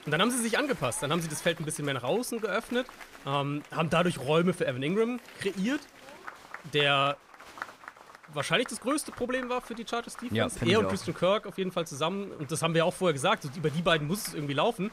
Und dann haben sie sich angepasst, dann haben sie das Feld ein bisschen mehr nach außen geöffnet, ähm, haben dadurch Räume für Evan Ingram kreiert, der wahrscheinlich das größte Problem war für die Chargers-Defense. Ja, er und auch. Christian Kirk auf jeden Fall zusammen. Und das haben wir auch vorher gesagt. Über die beiden muss es irgendwie laufen.